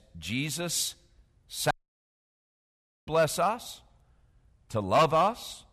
Jesus sacrificed bless us, to love us,